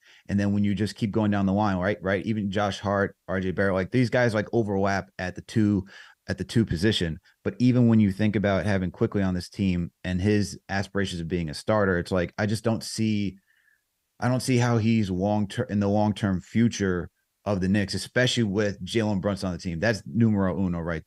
And then when you just keep going down the line, right? Right. Even Josh Hart, RJ Barrett, like these guys like overlap at the two at the two position. But even when you think about having quickly on this team and his aspirations of being a starter, it's like I just don't see I don't see how he's long term in the long term future of the Knicks, especially with Jalen Brunson on the team. That's numero uno right